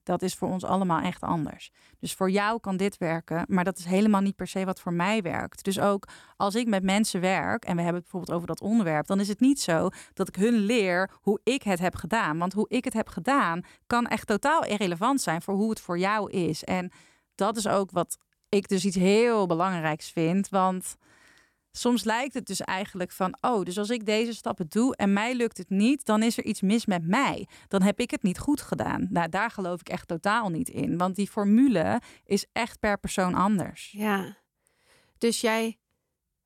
dat is voor ons allemaal echt anders. Dus voor jou kan dit werken, maar dat is helemaal niet per se wat voor mij werkt. Dus ook als ik met mensen werk en we hebben het bijvoorbeeld over dat onderwerp... dan is het niet zo dat ik hun leer hoe ik het heb gedaan. Want hoe ik het heb gedaan kan echt totaal irrelevant zijn voor hoe het voor jou is. En dat is ook wat ik dus iets heel belangrijks vind, want... Soms lijkt het dus eigenlijk van. Oh, dus als ik deze stappen doe en mij lukt het niet, dan is er iets mis met mij. Dan heb ik het niet goed gedaan. Nou, daar geloof ik echt totaal niet in. Want die formule is echt per persoon anders. Ja. Dus jij